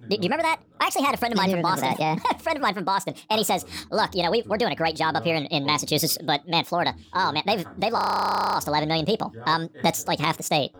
Do, do you remember that? I actually had a friend of mine from Boston. That, yeah. a friend of mine from Boston. And he says, Look, you know, we we're doing a great job up here in, in Massachusetts, but man, Florida. Oh man, they've they've lost eleven million people. Um, that's like half the state.